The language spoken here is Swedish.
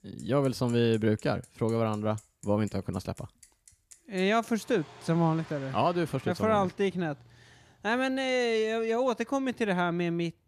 jag vill som vi brukar, fråga varandra vad vi inte har kunnat släppa. Jag först ut som vanligt eller Ja, du är först ut Jag får alltid i knät. Nej, men eh, jag, jag återkommer till det här med mitt...